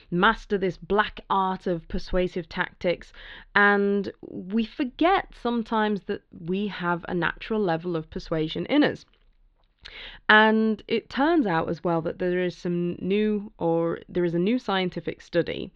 master this black art of persuasive tactics, and we forget sometimes that we have a natural level of persuasion in us. And it turns out as well that there is some new, or there is a new scientific study